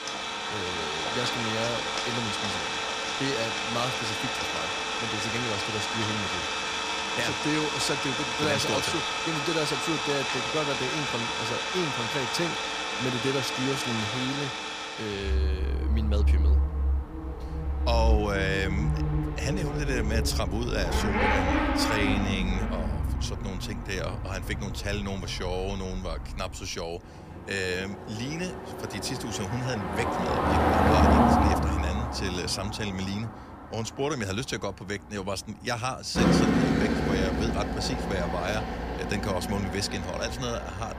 Øh, jeg skal mere ændre mine spisevaner. Det er meget specifikt hos mig, men det er til gengæld også det, der styrer hele mit liv. Ja. Så, det er jo, så det er jo det, så det er der er så absurd. Ting. Jamen det, der er så altså absurd, det at det kan godt være, at det er én en, altså, en konkret ting, men det er det, der styrer sådan hele øh, min madpyramide. Og øh, han nævnte det der med at trappe ud af sodavand og træning og sådan nogle ting der. Og han fik nogle tal, nogle var sjove, nogle var knap så sjove. Øh, Line, fra de sidste usager, hun havde en vægt med, og vi var inde lige efter hinanden til samtale med Line, og hun spurgte, om jeg havde lyst til at gå op på vægten. Jeg var sådan, jeg har selv sådan en vægt, hvor jeg ved ret præcis, hvad jeg vejer. Den kan også måle min væskeindhold. Alt sådan noget har,